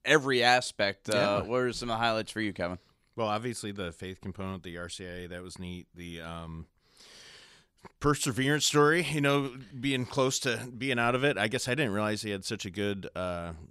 every aspect. Yeah. Uh, what are some of the highlights for you, Kevin? Well, obviously, the faith component, the RCA, that was neat. The um, perseverance story, you know, being close to being out of it. I guess I didn't realize he had such a good